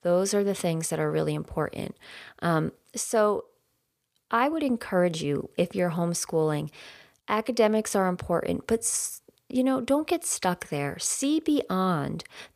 those are the things that are really important. Um, so, I would encourage you if you're homeschooling, academics are important, but you know don't get stuck there. See beyond